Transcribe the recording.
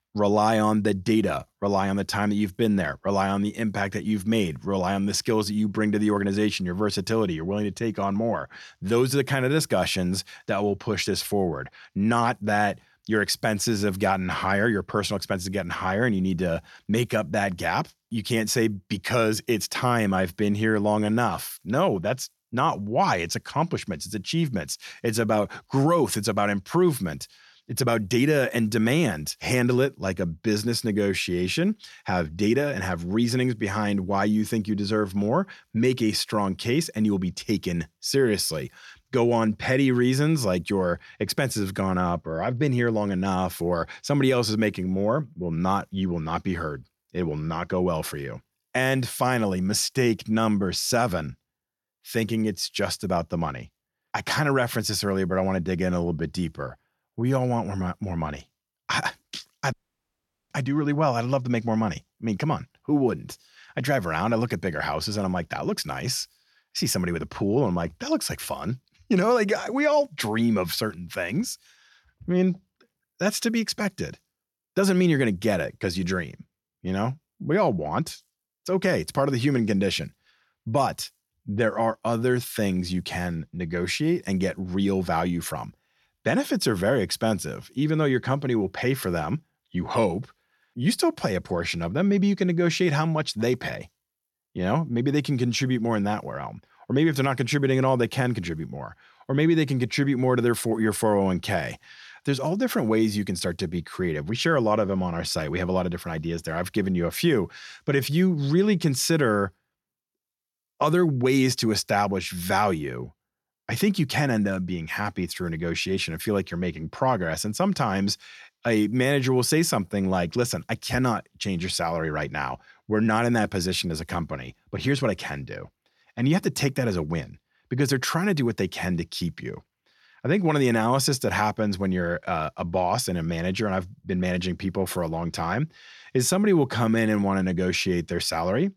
Rely on the data, rely on the time that you've been there, rely on the impact that you've made, rely on the skills that you bring to the organization, your versatility, you're willing to take on more. Those are the kind of discussions that will push this forward. Not that your expenses have gotten higher, your personal expenses have gotten higher, and you need to make up that gap. You can't say, because it's time, I've been here long enough. No, that's not why. It's accomplishments, it's achievements, it's about growth, it's about improvement. It's about data and demand. Handle it like a business negotiation. Have data and have reasonings behind why you think you deserve more. Make a strong case and you will be taken seriously. Go on petty reasons like your expenses have gone up or I've been here long enough or somebody else is making more, will not you will not be heard. It will not go well for you. And finally, mistake number 7, thinking it's just about the money. I kind of referenced this earlier but I want to dig in a little bit deeper. We all want more money. I, I'd I do really well. I'd love to make more money. I mean, come on. Who wouldn't? I drive around, I look at bigger houses and I'm like, that looks nice. I see somebody with a pool and I'm like, that looks like fun. You know, like I, we all dream of certain things. I mean, that's to be expected. Doesn't mean you're going to get it cuz you dream, you know? We all want. It's okay. It's part of the human condition. But there are other things you can negotiate and get real value from. Benefits are very expensive. Even though your company will pay for them, you hope you still pay a portion of them. Maybe you can negotiate how much they pay. You know, maybe they can contribute more in that realm, or maybe if they're not contributing at all, they can contribute more, or maybe they can contribute more to their four, your four hundred and one k. There's all different ways you can start to be creative. We share a lot of them on our site. We have a lot of different ideas there. I've given you a few, but if you really consider other ways to establish value i think you can end up being happy through a negotiation and feel like you're making progress and sometimes a manager will say something like listen i cannot change your salary right now we're not in that position as a company but here's what i can do and you have to take that as a win because they're trying to do what they can to keep you i think one of the analysis that happens when you're a, a boss and a manager and i've been managing people for a long time is somebody will come in and want to negotiate their salary